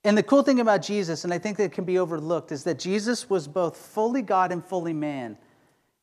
And the cool thing about Jesus, and I think that it can be overlooked, is that Jesus was both fully God and fully man.